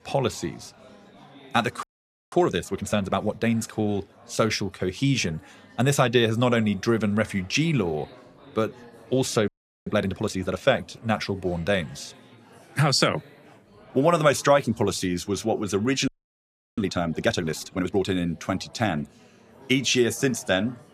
policies. At the core of this were concerns about what Danes call social cohesion. And this idea has not only driven refugee law, but also bled into policies that affect natural born Danes. How so? Well, One of the most striking policies was what was originally termed the ghetto list when it was brought in in 2010. Each year since then,